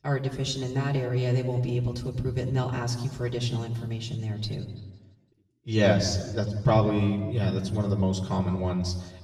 are deficient in that area, they won't be able to approve it and they'll ask you for additional information there too. Yes, that's probably, yeah, that's one of the most common ones.